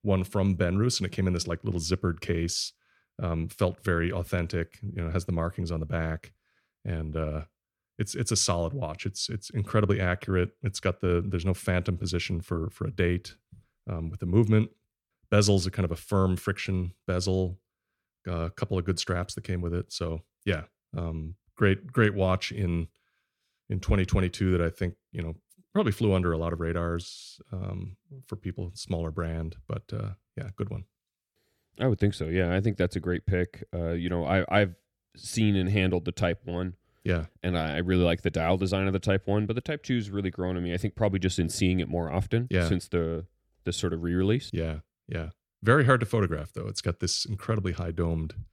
one from Ben Benrus, and it came in this like little zippered case. Um, felt very authentic you know has the markings on the back and uh it's it's a solid watch it's it's incredibly accurate it's got the there's no phantom position for for a date um, with the movement bezels a kind of a firm friction bezel got a couple of good straps that came with it so yeah um great great watch in in 2022 that i think you know probably flew under a lot of radars um for people smaller brand but uh yeah good one I would think so. Yeah, I think that's a great pick. Uh, you know, I I've seen and handled the Type One. Yeah, and I really like the dial design of the Type One. But the Type Two has really grown on me. I think probably just in seeing it more often yeah. since the the sort of re-release. Yeah, yeah. Very hard to photograph though. It's got this incredibly high domed,